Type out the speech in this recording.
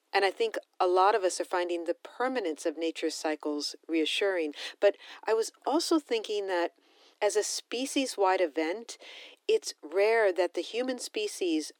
And I think a lot of us are finding the permanence of nature's cycles reassuring. But I was also thinking that. As a species wide event, it's rare that the human species